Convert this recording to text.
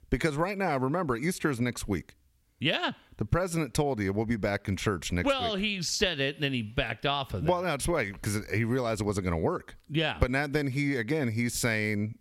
Because right now, remember, Easter is next week. Yeah. The president told you we'll be back in church next well, week. Well, he said it, and then he backed off of that. Well, that's it. no, why right, because he realized it wasn't going to work. Yeah, but now then he again he's saying,